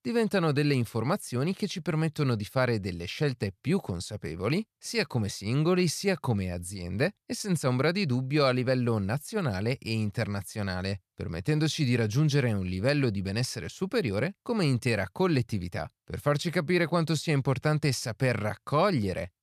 diventano delle informazioni che ci permettono di fare delle scelte più consapevoli, sia come singoli, sia come aziende, e senza ombra di dubbio a livello nazionale e internazionale, permettendoci di raggiungere un livello di benessere superiore come intera collettività, per farci capire quanto sia importante saper raccogliere.